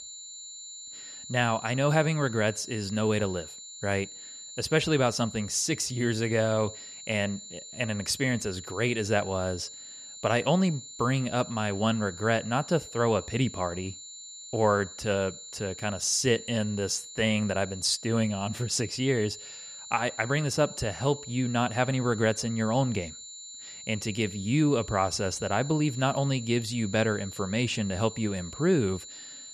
Now, I know having regrets is no way to live, right? Especially about something six years ago and, and an experience as great as that was. But I only bring up my one regret, not to throw a pity party or to, to kind of sit in this thing that I've been stewing on for six years. I, I bring this up to help you not have any regrets in your own game. And to give you a process that I believe not only gives you better information to help you improve,